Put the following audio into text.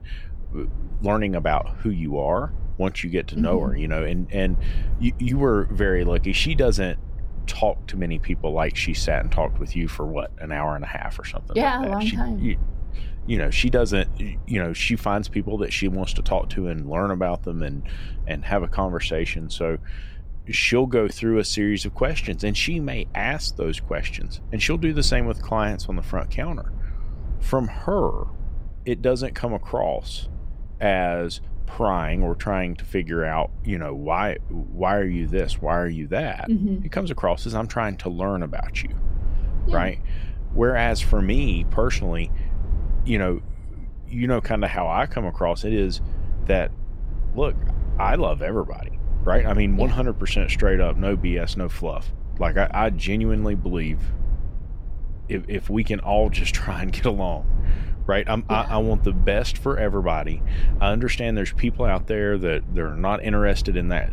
learning about who you are once you get to know mm-hmm. her you know and and you, you were very lucky she doesn't talk to many people like she sat and talked with you for what an hour and a half or something yeah like that. A long she, time. You, you know she doesn't you know she finds people that she wants to talk to and learn about them and and have a conversation so she'll go through a series of questions and she may ask those questions and she'll do the same with clients on the front counter from her it doesn't come across as prying or trying to figure out, you know, why, why are you this? Why are you that? Mm-hmm. It comes across as I'm trying to learn about you. Yeah. Right. Whereas for me personally, you know, you know, kind of how I come across it is that, look, I love everybody. Right. I mean, yeah. 100% straight up, no BS, no fluff. Like I, I genuinely believe if, if we can all just try and get along, Right, I'm, yeah. I, I want the best for everybody. I understand there's people out there that they're not interested in that